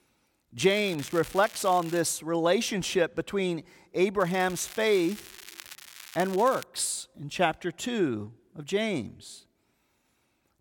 James reflects on this relationship between Abraham's faith and works in chapter 2 of James.